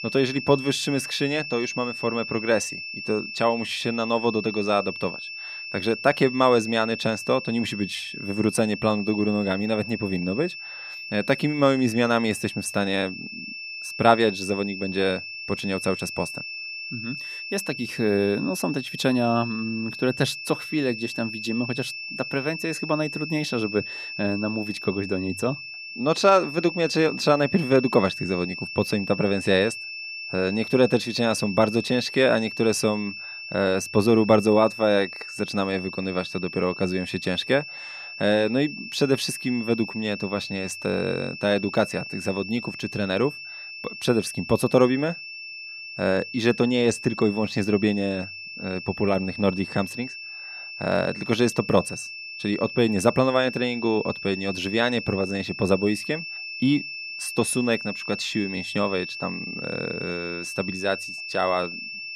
no, to jeżeli podwyższymy skrzynię, to już mamy formę progresji i to ciało musi się na nowo do tego zaadaptować. Także takie małe zmiany często to nie musi być wywrócenie planu do góry nogami, nawet nie powinno być. Takimi małymi zmianami jesteśmy w stanie sprawiać, że zawodnik będzie poczyniał cały czas postęp. Mhm. Jest takich, no są te ćwiczenia, które też co chwilę gdzieś tam widzimy, chociaż ta prewencja jest chyba najtrudniejsza, żeby namówić kogoś do niej, co. No, trzeba, według mnie, trzeba najpierw wyedukować tych zawodników, po co im ta prewencja jest. Niektóre te ćwiczenia są bardzo ciężkie, a niektóre są z pozoru bardzo łatwe. Jak zaczynamy je wykonywać, to dopiero okazują się ciężkie. No i przede wszystkim według mnie to właśnie jest ta edukacja tych zawodników czy trenerów. Przede wszystkim po co to robimy i że to nie jest tylko i wyłącznie zrobienie popularnych Nordic Hamstrings, tylko że jest to proces. Czyli odpowiednie zaplanowanie treningu, odpowiednie odżywianie, prowadzenie się poza boiskiem i stosunek na przykład siły mięśniowej czy tam yy, stabilizacji ciała,